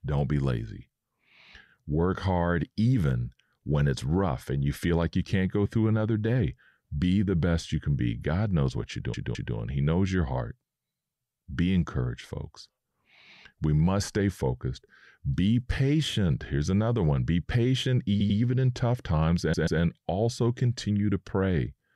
Don't be lazy. Work hard, even. When it's rough and you feel like you can't go through another day, be the best you can be. God knows what you're doing, He knows your heart. Be encouraged, folks. We must stay focused. Be patient. Here's another one Be patient, even in tough times, and also continue to pray.